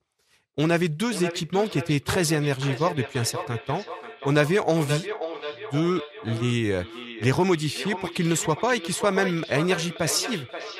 On avait deux équipements qui étaient très énergivores depuis un certain temps. On avait envie de les, les remodifier pour qu'ils ne soient pas et qu'ils soient même à énergie passive,